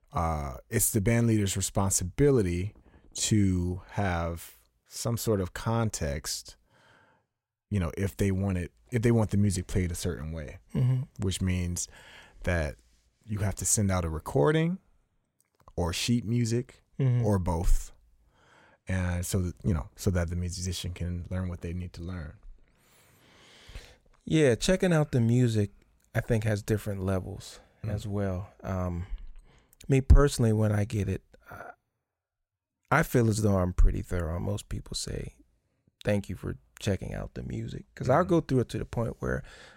uh, it's the band leader's responsibility to have some sort of context you know if they want it if they want the music played a certain way mm-hmm. which means that you have to send out a recording or sheet music mm-hmm. or both and so that, you know so that the musician can learn what they need to learn yeah checking out the music i think has different levels mm-hmm. as well um me personally when i get it uh, i feel as though i'm pretty thorough most people say thank you for Checking out the music because mm-hmm. I'll go through it to the point where